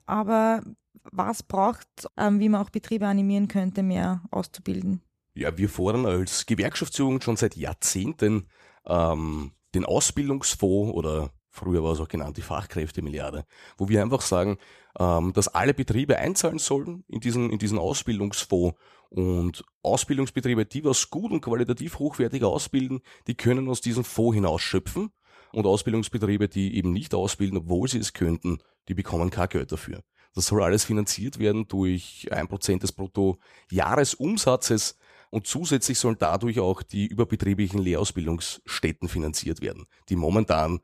Aber was braucht, wie man auch Betriebe animieren könnte, mehr auszubilden? Ja, wir fordern als Gewerkschaftsjugend schon seit Jahrzehnten ähm, den Ausbildungsfonds oder früher war es auch genannt die Fachkräftemilliarde, wo wir einfach sagen, dass alle Betriebe einzahlen sollen in diesen Ausbildungsfonds und Ausbildungsbetriebe, die was gut und qualitativ hochwertig ausbilden, die können aus diesem Fonds hinausschöpfen und Ausbildungsbetriebe, die eben nicht ausbilden, obwohl sie es könnten, die bekommen kein Geld dafür. Das soll alles finanziert werden durch ein Prozent des Bruttojahresumsatzes. Und zusätzlich sollen dadurch auch die überbetrieblichen Lehrausbildungsstätten finanziert werden, die momentan